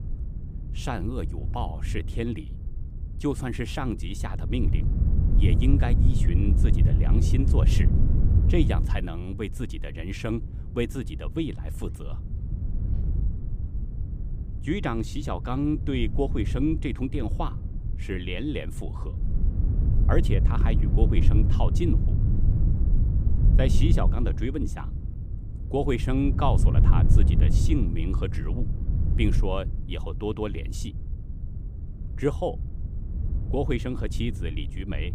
善恶有报是天理，就算是上级下的命令，也应该依循自己的良心做事，这样才能为自己的人生、为自己的未来负责。局长习小刚对郭慧生这通电话是连连附和，而且他还与郭慧生套近乎。在习小刚的追问下，郭慧生告诉了他自己的姓名和职务。并说以后多多联系。之后，郭惠生和妻子李菊梅